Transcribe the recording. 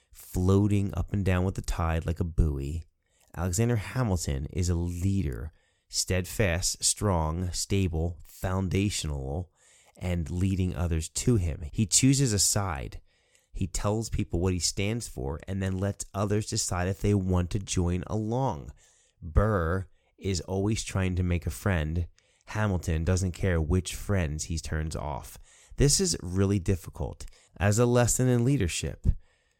floating up and down with the tide like a buoy. Alexander Hamilton is a leader, steadfast, strong, stable, foundational, and leading others to him. He chooses a side, he tells people what he stands for, and then lets others decide if they want to join along. Burr is always trying to make a friend. Hamilton doesn't care which friends he turns off. This is really difficult as a lesson in leadership.